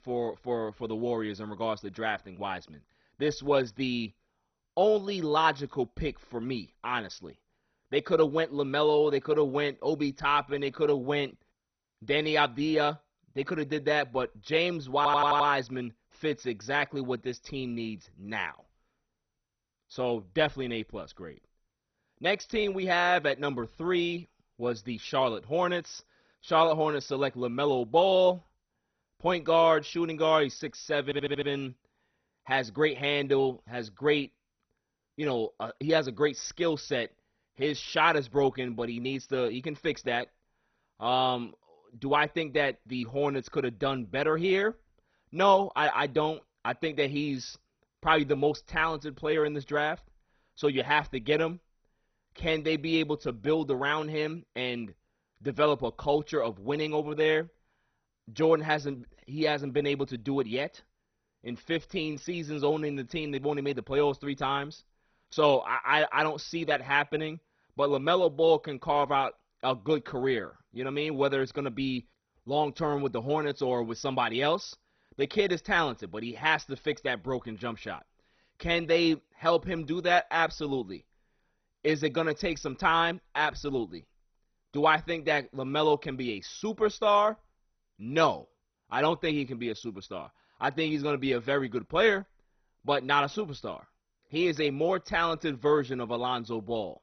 for for for the Warriors in regards to drafting Wiseman. This was the only logical pick for me honestly they could have went lamelo they could have went ob Toppin. they could have went danny abdia they could have did that but james wiseman fits exactly what this team needs now so definitely an a plus great next team we have at number three was the charlotte hornets charlotte hornets select lamelo ball point guard shooting guard he's 6 seven, has great handle has great you know, uh, he has a great skill set. His shot is broken, but he needs to, he can fix that. Um, do I think that the Hornets could have done better here? No, I, I don't. I think that he's probably the most talented player in this draft. So you have to get him. Can they be able to build around him and develop a culture of winning over there? Jordan hasn't, he hasn't been able to do it yet. In 15 seasons owning the team, they've only made the playoffs three times. So, I, I, I don't see that happening, but LaMelo Ball can carve out a good career. You know what I mean? Whether it's going to be long term with the Hornets or with somebody else. The kid is talented, but he has to fix that broken jump shot. Can they help him do that? Absolutely. Is it going to take some time? Absolutely. Do I think that LaMelo can be a superstar? No. I don't think he can be a superstar. I think he's going to be a very good player, but not a superstar. He is a more talented version of Alonzo Ball.